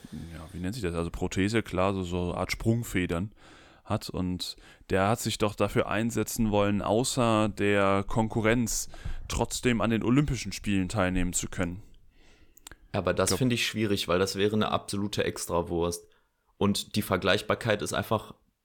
ja, wie nennt sich das, also Prothese klar, so so Art Sprungfedern hat und der hat sich doch dafür einsetzen wollen, außer der Konkurrenz trotzdem an den Olympischen Spielen teilnehmen zu können. Aber das finde ich schwierig, weil das wäre eine absolute Extrawurst und die Vergleichbarkeit ist einfach